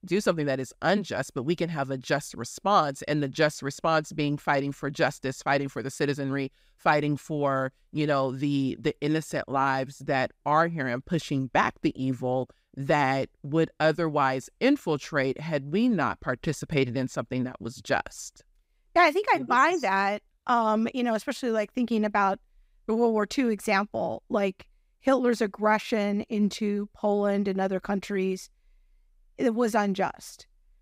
do something that is unjust but we can have a just response and the just response being fighting for justice fighting for the citizenry fighting for you know the the innocent lives that are here and pushing back the evil that would otherwise infiltrate had we not participated in something that was just yeah, I think I buy that, um, you know, especially like thinking about the World War II example, like Hitler's aggression into Poland and other countries, it was unjust.